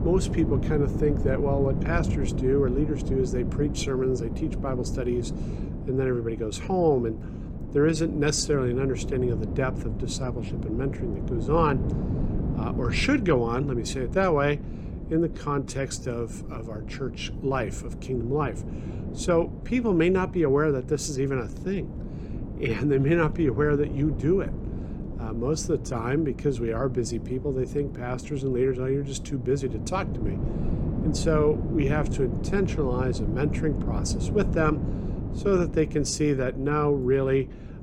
most people kind of think that well what pastors do or leaders do is they preach sermons, they teach Bible studies, and then everybody goes home, and there isn't necessarily an understanding of the depth of discipleship and mentoring that goes on uh, or should go on, let me say it that way, in the context of, of our church life, of kingdom life. So people may not be aware that this is even a thing, and they may not be aware that you do it. Uh, most of the time, because we are busy people, they think pastors and leaders, oh, you're just too busy to talk to me. And so we have to intentionalize a mentoring process with them so that they can see that now really